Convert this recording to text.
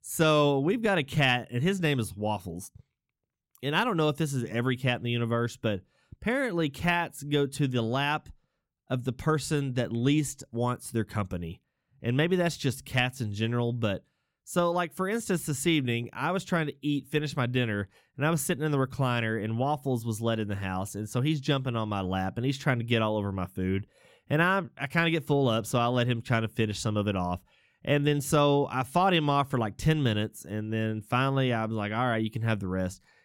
so we've got a cat and his name is waffles and i don't know if this is every cat in the universe but apparently cats go to the lap of the person that least wants their company and maybe that's just cats in general but so like for instance this evening I was trying to eat finish my dinner and I was sitting in the recliner and Waffles was let in the house and so he's jumping on my lap and he's trying to get all over my food and I I kind of get full up so I let him try to finish some of it off and then so I fought him off for like 10 minutes and then finally I was like all right you can have the rest